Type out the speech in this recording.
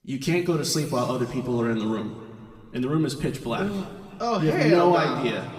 You can't go to sleep while other people are in the room. And the room is pitch black. oh. You have hey, no idea.